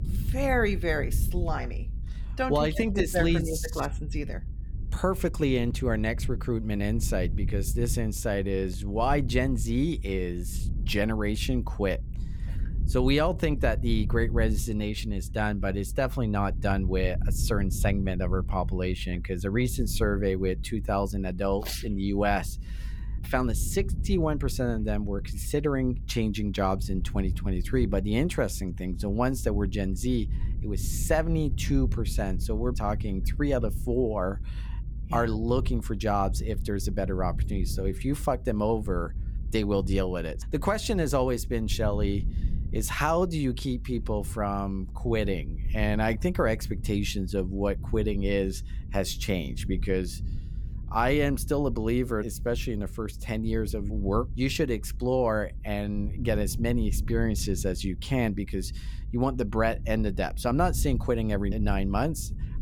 Very, very slimy. Don't well i think this leads either. perfectly into our next recruitment insight because this insight is why gen z is generation quit so we all think that the great resignation is done but it's definitely not done with a certain segment of our population because a recent survey with 2,000 adults in the u.s Found that 61% of them were considering changing jobs in 2023. But the interesting thing, the ones that were Gen Z, it was 72%. So we're talking three out of four are looking for jobs if there's a better opportunity. So if you fuck them over, they will deal with it. The question has always been, Shelly, is how do you keep people from quitting? And I think our expectations of what quitting is has changed because. I am still a believer, especially in the first 10 years of work, you should explore and get as many experiences as you can because you want the breadth and the depth. So, I'm not saying quitting every nine months.